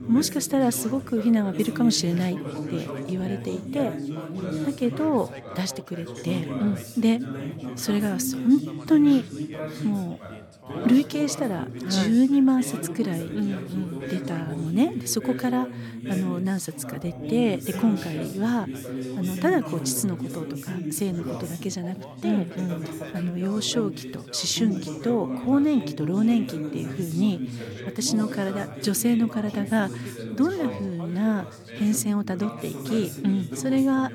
もしかしたらすごく非難を浴びるかもしれないって言われていて、だけど、出してくれて、うん、で、それが本当にもう。累計したら12万冊くらい出たのね、はいうんうん、でそこからあの何冊か出てで今回はあのただこう膣のこととか性のことだけじゃなくて、うんうん、あの幼少期と思春期と更年期と老年期っていう風に私の体女性の体がどんな風な変遷をたどっていき、うん、それが